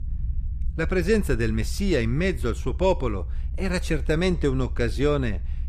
La presenza del Messia in mezzo al suo popolo era certamente un'occasione.